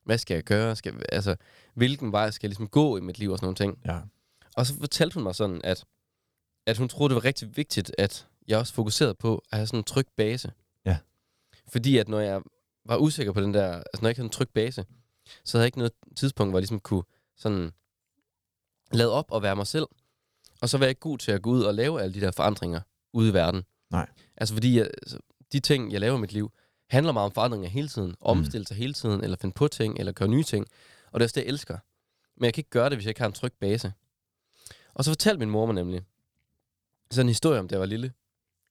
hvad skal jeg gøre? Skal jeg, altså, hvilken vej skal jeg ligesom gå i mit liv og sådan nogle ting? Ja. Og så fortalte hun mig sådan, at, at hun troede, det var rigtig vigtigt, at jeg også fokuserede på at have sådan en tryg base. Fordi at når jeg var usikker på den der, altså når jeg ikke havde en tryg base, så havde jeg ikke noget tidspunkt, hvor jeg ligesom kunne sådan lade op og være mig selv. Og så var jeg ikke god til at gå ud og lave alle de der forandringer ude i verden. Nej. Altså fordi jeg, de ting, jeg laver i mit liv, handler meget om forandringer hele tiden. sig hele tiden, eller finde på ting, eller gøre nye ting. Og det er også det, jeg elsker. Men jeg kan ikke gøre det, hvis jeg ikke har en tryg base. Og så fortalte min mor mig nemlig sådan en historie om, da jeg var lille.